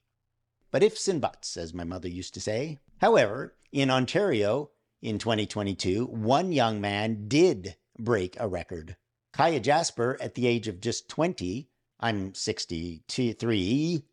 But ifs and buts, as my mother used to say. However, in Ontario, in 2022, one young man did break a record. Kaya Jasper, at the age of just 20, I'm 63,